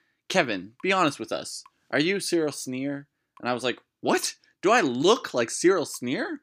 Kevin, be honest with us. Are you Cyril Sneer? And I was like, What? Do I look like Cyril Sneer?